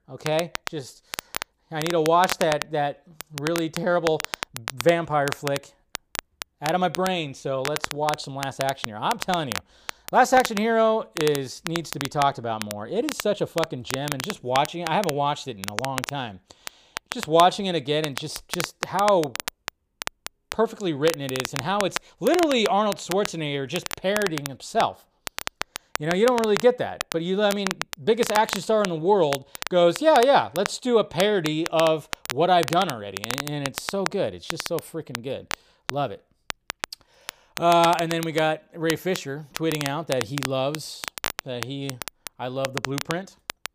Okay, just I need to watch that that really terrible vampire flick out of my brain. So let's watch some Last Action Hero. I'm telling you, Last Action Hero is needs to be talked about more. It is such a fucking gem, and just watching. It, I haven't watched it in a long time. Just watching it again and just, just how perfectly written it is, and how it's literally Arnold Schwarzenegger just parodying himself. You know, you don't really get that. But you, I mean, biggest action star in the world goes, Yeah, yeah, let's do a parody of what I've done already. And it's so good. It's just so freaking good. Love it. Uh, and then we got Ray Fisher tweeting out that he loves, that he, I love the blueprint.